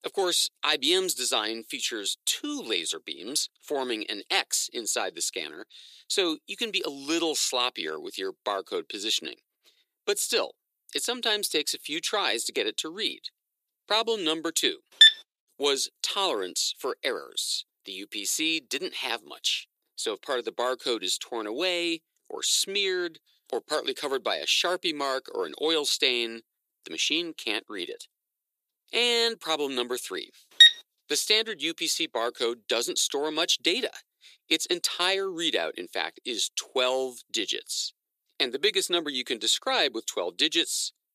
Of course, IBM's design features two laser beams forming an X inside the scanner, so you can be a little sloppier with your barcode positioning. But still, it sometimes takes a few tries to get it to read. Problem number two was tolerance for errors. The UPC didn't have much. So if part of the barcode is torn away or smeared or partly covered by a Sharpie mark or an oil stain, the machine can't read it. And problem number three. The standard UPC barcode doesn't store much data. Its entire readout, in fact, is 12 digits. And the biggest number you can describe with 12 digits